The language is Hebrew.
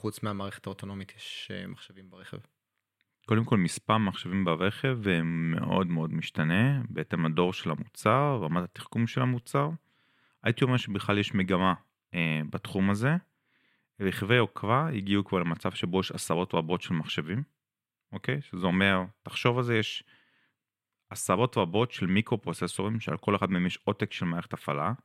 חוץ מהמערכת האוטונומית יש מחשבים ברכב? קודם כל מספר מחשבים ברכב והם מאוד מאוד משתנה בהתאם מדור של המוצר רמת התחכום של המוצר. הייתי אומר שבכלל יש מגמה אה, בתחום הזה. רכבי עוקרה הגיעו כבר למצב שבו יש עשרות רבות של מחשבים. אוקיי? שזה אומר תחשוב על זה יש. עשרות רבות של מיקרו פרוססורים שעל כל אחד מהם יש עותק של מערכת הפעלה